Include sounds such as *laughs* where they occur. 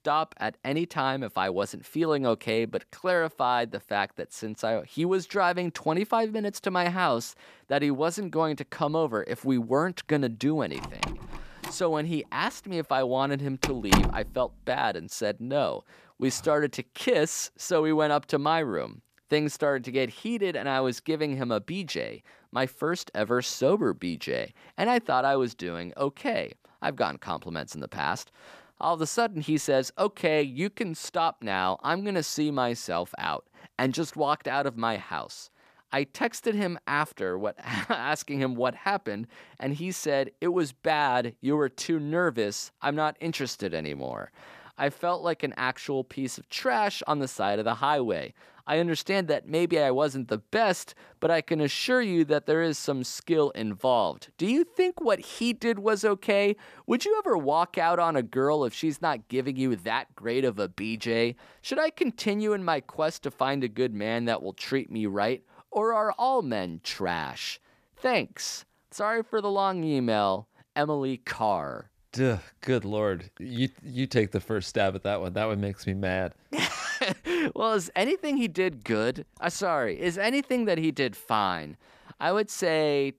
at any time if i wasn't feeling okay but clarified the fact that since I, he was driving 25 minutes to my house that he wasn't going to come over if we weren't going to do anything so when he asked me if i wanted him to leave i felt bad and said no we started to kiss so we went up to my room things started to get heated and i was giving him a bj my first ever sober bj and i thought i was doing okay I've gotten compliments in the past. All of a sudden, he says, Okay, you can stop now. I'm going to see myself out. And just walked out of my house. I texted him after what, asking him what happened, and he said, It was bad. You were too nervous. I'm not interested anymore. I felt like an actual piece of trash on the side of the highway. I understand that maybe I wasn't the best, but I can assure you that there is some skill involved. Do you think what he did was okay? Would you ever walk out on a girl if she's not giving you that great of a BJ? Should I continue in my quest to find a good man that will treat me right, or are all men trash? Thanks. Sorry for the long email, Emily Carr. Duh. Good Lord. You you take the first stab at that one. That one makes me mad. *laughs* well is anything he did good i uh, sorry is anything that he did fine i would say